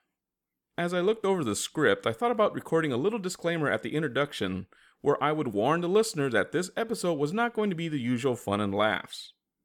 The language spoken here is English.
As I looked over the script, I thought about recording a little disclaimer at the introduction where I would warn the listener that this episode was not going to be the usual fun and laughs.